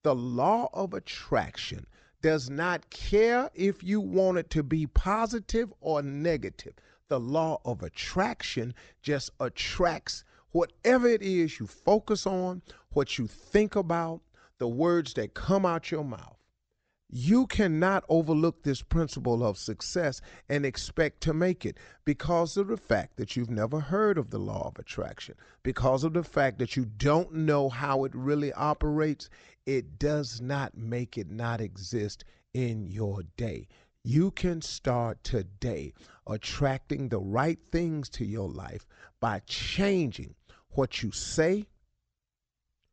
The law of attraction. Does not care if you want it to be positive or negative. The law of attraction just attracts whatever it is you focus on, what you think about, the words that come out your mouth. You cannot overlook this principle of success and expect to make it because of the fact that you've never heard of the law of attraction, because of the fact that you don't know how it really operates, it does not make it not exist in your day. You can start today attracting the right things to your life by changing what you say,